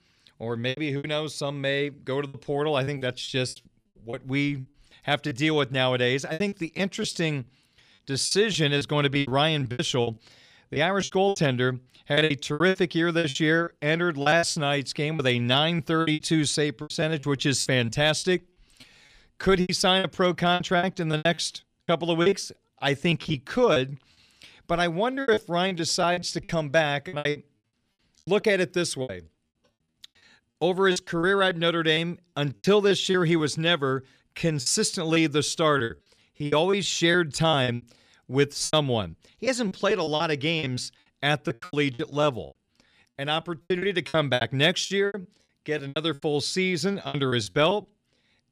or maybe who knows some may go to the portal. I think that's just what we have to deal with nowadays. I think the interesting Decision is going to be Ryan Bishel. The Irish goaltender had a terrific year this year. Entered last night's game with a 9.32 save percentage, which is fantastic. Could he sign a pro contract in the next couple of weeks? I think he could, but I wonder if Ryan decides to come back. And I look at it this way: over his career at Notre Dame, until this year, he was never consistently the starter. He always shared time. With someone. He hasn't played a lot of games at the collegiate level. An opportunity to come back next year, get another full season under his belt.